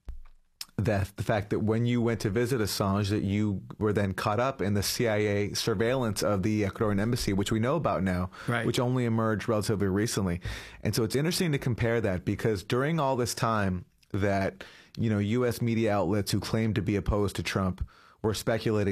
the fact that when you went to visit assange that you were then caught up in the cia surveillance of the ecuadorian embassy which we know about now right. which only emerged relatively recently and so it's interesting to compare that because during all this time that you know, u.s. media outlets who claimed to be opposed to trump were